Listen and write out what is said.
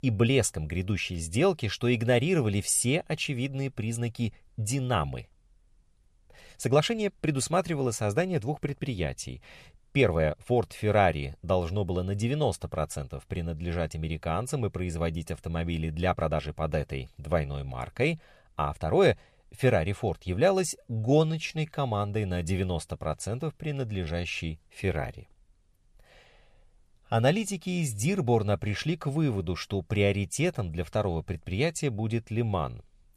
и блеском грядущей сделки, что игнорировали все очевидные признаки «Динамы». Соглашение предусматривало создание двух предприятий. Первое, Форд Феррари должно было на 90% принадлежать американцам и производить автомобили для продажи под этой двойной маркой. А второе, Феррари Форд являлась гоночной командой на 90% принадлежащей Феррари. Аналитики из Дирборна пришли к выводу, что приоритетом для второго предприятия будет Лиман.